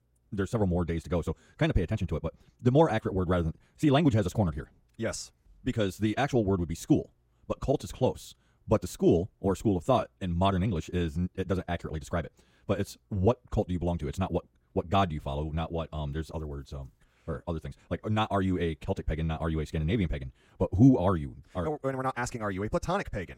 there's several more days to go so kind of pay attention to it but the more accurate word rather than see language has us cornered here yes because the actual word would be school but cult is close but the school or school of thought in modern English, is it doesn't accurately describe it, but it's what cult do you belong to? It's not what what god do you follow? Not what um, there's other words um, or other things like not are you a Celtic pagan? Not are you a Scandinavian pagan? But who are you? Are, no, and we're not asking are you a Platonic pagan?